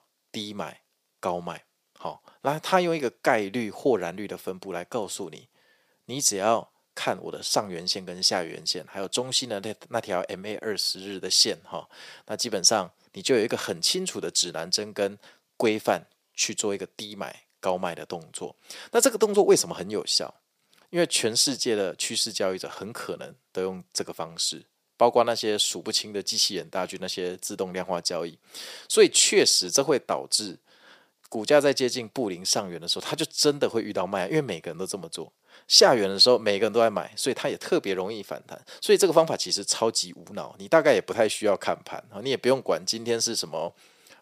低买高卖。好，然后他用一个概率或然率的分布来告诉你，你只要。看我的上元线跟下元线，还有中心的那那条 MA 二十日的线哈，那基本上你就有一个很清楚的指南针跟规范去做一个低买高卖的动作。那这个动作为什么很有效？因为全世界的趋势交易者很可能都用这个方式，包括那些数不清的机器人大军，那些自动量化交易，所以确实这会导致股价在接近布林上元的时候，它就真的会遇到卖，因为每个人都这么做。下元的时候，每个人都来买，所以它也特别容易反弹。所以这个方法其实超级无脑，你大概也不太需要看盘，你也不用管今天是什么